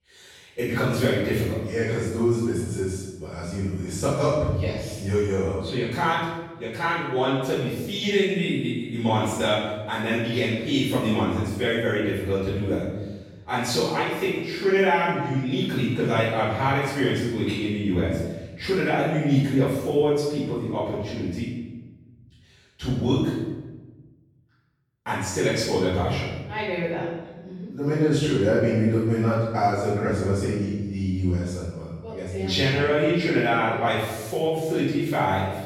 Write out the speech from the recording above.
it becomes very difficult. Yeah, because those businesses, well, as you know, they suck up. Yes. Your, your... So you can't you can't want to be feeding the the, the monster and then be getting paid from the monster. It's very, very difficult to do that and so i think trinidad uniquely because i've had experiences working in the us trinidad uniquely affords people the opportunity to work and still explore their passion i agree with that mm-hmm. i mean it's true i mean we don't, we're not as aggressive as say the us and well, well i guess yeah. generally in trinidad mm-hmm. by